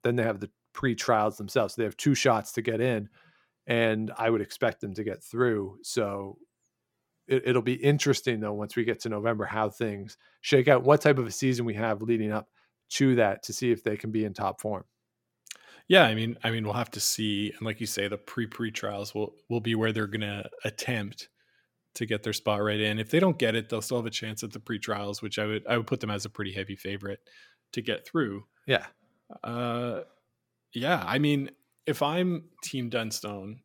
then they have the pre trials themselves so they have two shots to get in and i would expect them to get through so It'll be interesting though once we get to November how things shake out, what type of a season we have leading up to that, to see if they can be in top form. Yeah, I mean, I mean, we'll have to see. And like you say, the pre-pre trials will will be where they're going to attempt to get their spot right in. If they don't get it, they'll still have a chance at the pre-trials, which I would I would put them as a pretty heavy favorite to get through. Yeah, Uh yeah. I mean, if I'm Team Dunstone,